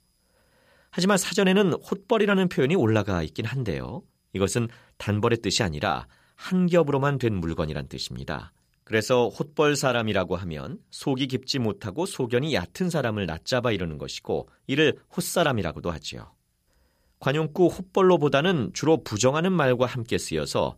하지만 사전에는 호벌이라는 표현이 올라가 있긴 한데요. 이것은 단벌의 뜻이 아니라. 한 겹으로만 된 물건이란 뜻입니다. 그래서 호벌 사람이라고 하면 속이 깊지 못하고 속견이 얕은 사람을 낯잡아 이러는 것이고 이를 호사람이라고도 하지요. 관용구 호벌로 보다는 주로 부정하는 말과 함께 쓰여서